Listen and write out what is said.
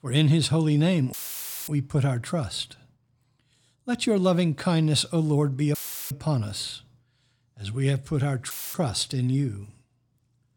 in his holy name we put our trust let your loving kindness o lord be upon us as we have put our trust in you